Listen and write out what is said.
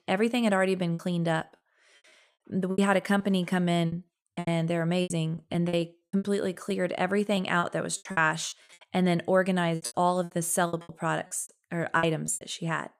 everything had already been cleaned up. We had a company come in, and they're amazing, and they completely cleared everything out that was trash and then organized all of the sellable products or items that she had.